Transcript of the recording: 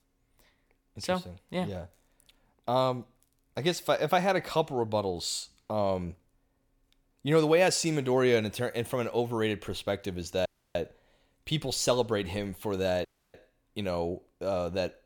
Interesting. So, yeah. Yeah. Um, I guess if I, if I had a couple rebuttals, um, you know, the way I see Midoriya in ter- and from an overrated perspective is that people celebrate him for that, you know, uh, that